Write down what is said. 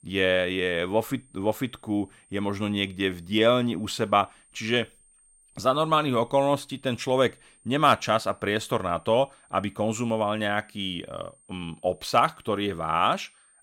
je, je vo, fit, vo fitku, je možno niekde v dielni u seba, čiže za normálnych okolností ten človek nemá čas a priestor na to, aby konzumoval nejaký obsah, ktorý je váš